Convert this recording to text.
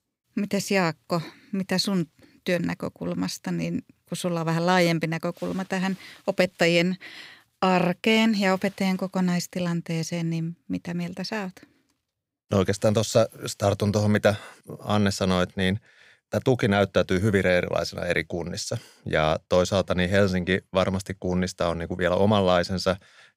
Mites Jaakko, mitä sun työn näkökulmasta, niin kun sulla on vähän laajempi näkökulma tähän opettajien arkeen ja opettajien kokonaistilanteeseen, niin mitä mieltä sä oot? No oikeastaan tuossa startun tuohon, mitä Anne sanoit, niin Tämä tuki näyttäytyy hyvin erilaisena eri kunnissa ja toisaalta niin Helsinki varmasti kunnista on niin kuin vielä omanlaisensa